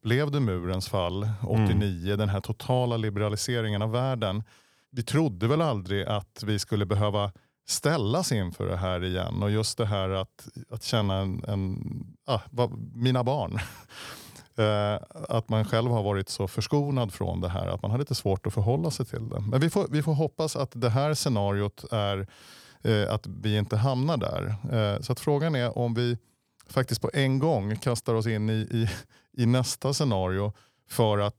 murens fall mm. 89, den här totala liberaliseringen av världen. Vi trodde väl aldrig att vi skulle behöva ställas inför det här igen och just det här att, att känna en, en, ah, mina barn. att man själv har varit så förskonad från det här att man har lite svårt att förhålla sig till det. Men vi får, vi får hoppas att det här scenariot är eh, att vi inte hamnar där. Eh, så att frågan är om vi faktiskt på en gång kastar oss in i, i, i nästa scenario för